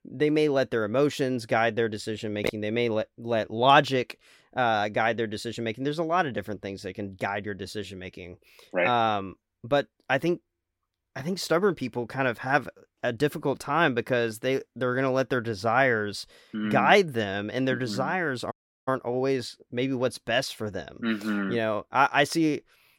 they may let their emotions guide their decision making. They may let let logic uh, guide their decision making. There's a lot of different things that can guide your decision making. Right. Um, but I think. I think stubborn people kind of have a difficult time because they they're going to let their desires mm-hmm. guide them, and their mm-hmm. desires aren't always maybe what's best for them. Mm-hmm. You know, I, I see